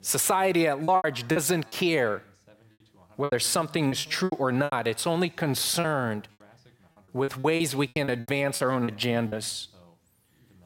Society at large doesn't care whether something is true or not, it's only concerned with ways we can advance our own agendas.